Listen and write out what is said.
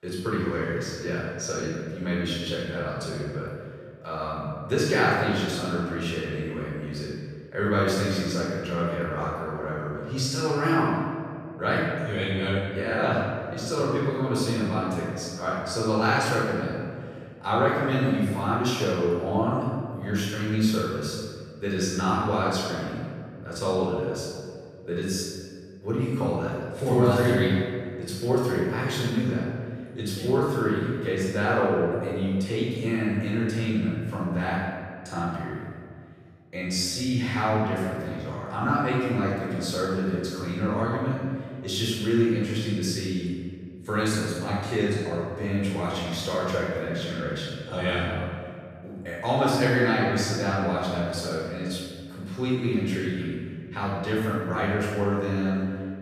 it's pretty hilarious, yeah. So you, you maybe should check that out too. But um, this guy, I think he's just underappreciated anyway in music. Everybody just thinks he's like a drughead rocker or whatever, but he's still around, right? Eddie Vedder? Yeah, he's still. around. people are going to see him buying tickets? All right. So the last recommend, I recommend that you find a show on your streaming service that is not widescreen. That's how old it is. That it's what do you call that four, four by three. three. It's 4 3. I actually knew that. It's yeah. 4 3. Okay. It's that old. And you take in entertainment from that time period and see how different things are. I'm not making like the conservative, it's cleaner argument. It's just really interesting to see, for instance, my kids are binge watching Star Trek The Next Generation oh, yeah. right now. Almost every night we sit down and watch an episode, and it's completely intriguing how different writers were then.